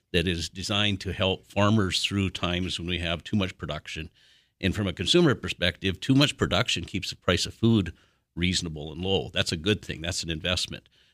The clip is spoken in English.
that is designed to help farmers through times when we have too much production. And from a consumer perspective, too much production keeps the price of food reasonable and low. That's a good thing, that's an investment.